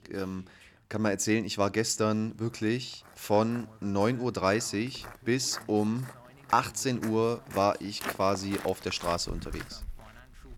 kann mal erzählen, ich war gestern wirklich von 9.30 Uhr bis um 18 Uhr war ich quasi auf der Straße unterwegs.